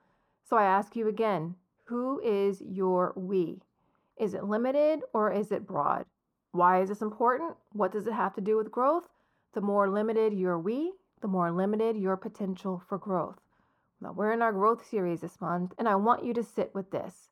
So I ask you again who is your we? Is it limited or is it broad? Why is this important? What does it have to do with growth? The more limited your we, the more limited your potential for growth. Now, we're in our growth series this month, and I want you to sit with this.